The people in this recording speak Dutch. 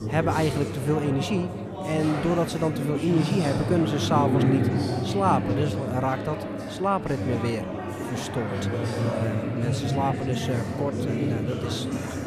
hebben eigenlijk te veel energie. En doordat ze dan te veel energie hebben, kunnen ze s'avonds niet slapen. Dus raakt dat slaapritme weer verstoord. Um, mensen slapen dus uh, kort en uh, dat, is, ja,